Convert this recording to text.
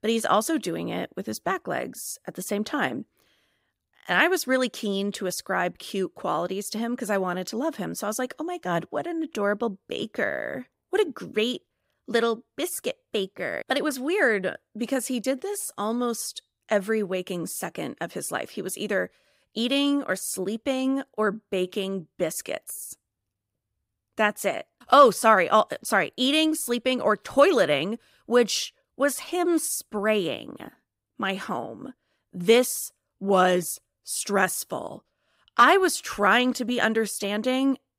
but he's also doing it with his back legs at the same time. And I was really keen to ascribe cute qualities to him because I wanted to love him. So I was like, oh my God, what an adorable baker. What a great little biscuit baker. But it was weird because he did this almost every waking second of his life. He was either eating or sleeping or baking biscuits that's it oh sorry all oh, sorry eating sleeping or toileting which was him spraying my home this was stressful i was trying to be understanding